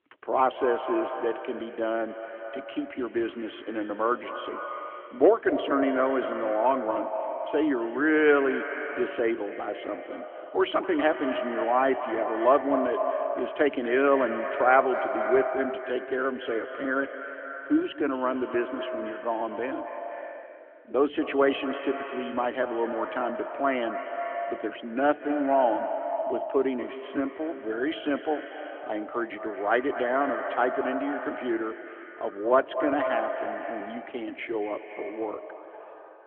processes that can be done to keep your business in an emergency. More concerning, though, is in the long run. Say you're really disabled by something, or something happens in your life, you have a loved one that is taken ill and you travel to be with them to take care of them, say a parent, who's gonna run the business when you're gone then? Those situations typically you might have a little more time to plan, but there's nothing wrong with putting a simple, very simple, I encourage you to write it down or type it into your computer, of what's gonna happen when you can't show up for work.